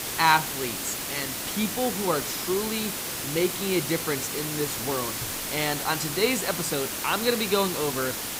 athletes, and people who are truly making a difference in this world. And on today's episode, I'm going to be going over